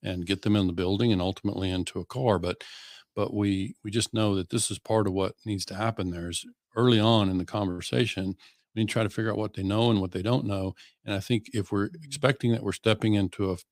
and get them in the building and ultimately into a car. But but we we just know that this is part of what needs to happen. There is early on in the conversation we need to try to figure out what they know and what they don't know. And I think if we're expecting that we're stepping into a